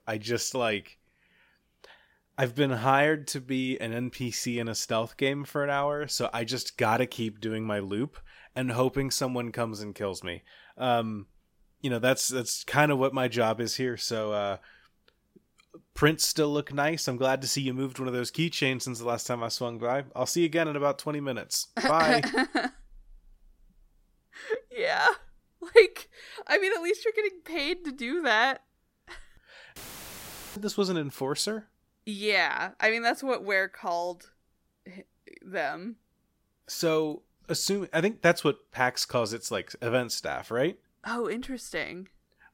i just like i've been hired to be an npc in a stealth game for an hour so i just gotta keep doing my loop and hoping someone comes and kills me um you know that's that's kind of what my job is here so uh prints still look nice i'm glad to see you moved one of those keychains since the last time i swung by i'll see you again in about 20 minutes bye yeah like i mean at least you're getting paid to do that said this was an enforcer yeah i mean that's what we're called them so assume i think that's what pax calls it's like event staff right oh interesting